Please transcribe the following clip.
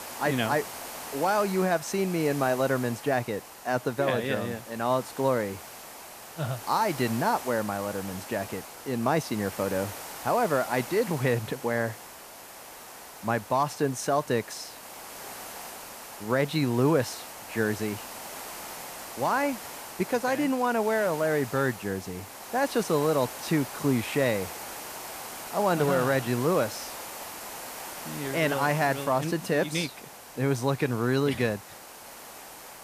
I, you know. I, while you have seen me in my Letterman's jacket at the Velodrome yeah, yeah, yeah. in all its glory, uh-huh. I did not wear my Letterman's jacket in my senior photo. However, I did win to wear my Boston Celtics Reggie Lewis jersey. Why? Because okay. I didn't want to wear a Larry Bird jersey that's just a little too cliche i wanted to uh-huh. wear reggie lewis yeah, and real, i had frosted in, tips unique. it was looking really good